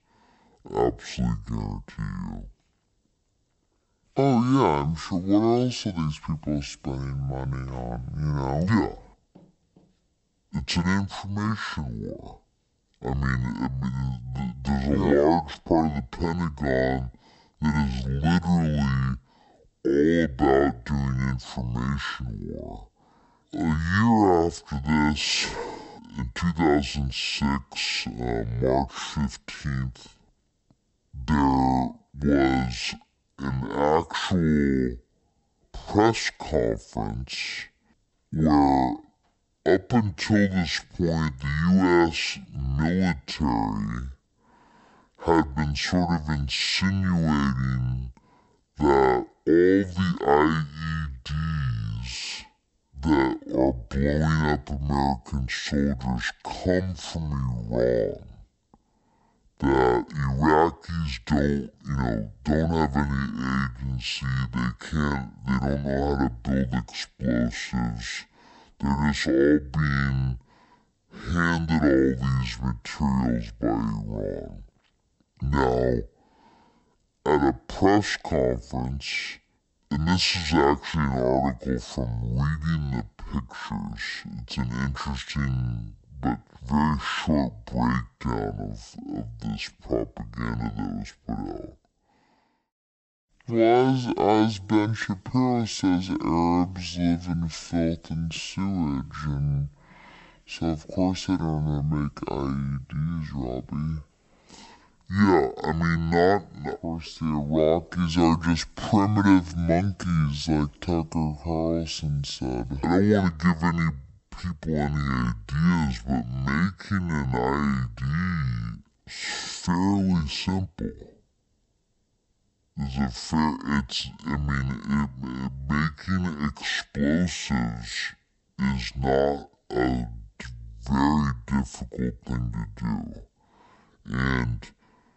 absolutely guarantee you. oh, yeah, i'm sure what else are these people spending money on, you know? yeah. it's an information war. i mean, I mean th- there's a yeah. large part of the pentagon that is literally all about doing information war. a year after this, in 2006, uh, march 15th, there was an actual press conference where, up until this point, the u.s. military, had been sort of insinuating that all the IEDs that are blowing up American soldiers come from Iran, that Iraqis don't, you know, don't have any agency. They, can't, they don't know how to build explosives. They're just all being handed all these materials by Iran. Now, at a press conference, and this is actually an article from Reading the Pictures, it's an interesting but very short breakdown of, of this propaganda that was put out. Well, as, as Ben Shapiro says Arabs live in filth and sewage and so of course they don't want to make IEDs Robbie. Yeah, I mean not, not of course the Iraqis are just primitive monkeys like Tucker Carlson said. I don't want to give any people any ideas but making an IED is fairly simple. There's a fair it's I mean it, it, making explosives is not a very difficult thing to do. And